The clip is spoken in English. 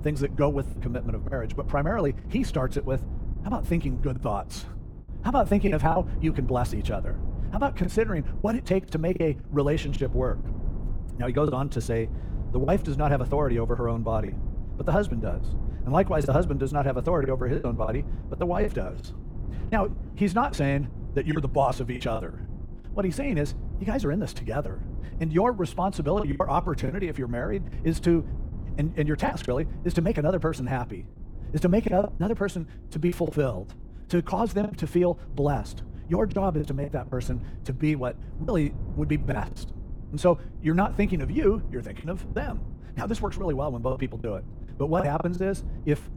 things that go with the commitment of marriage, but primarily he starts it with how about thinking good thoughts? How about thinking of how you can bless each other? How about considering what it takes to make a relationship work? Now he goes on to say the wife does not have authority over her own body, but the husband does. And likewise, the husband does not have authority over his own body, but the wife does. Now, he's not saying that you're the boss of each other. What he's saying is, you guys are in this together. And your responsibility, your opportunity, if you're married, is to, and and your task really, is to make another person happy, is to make another person to be fulfilled to cause them to feel blessed your job is to make that person to be what really would be best and so you're not thinking of you you're thinking of them now this works really well when both people do it but what happens is if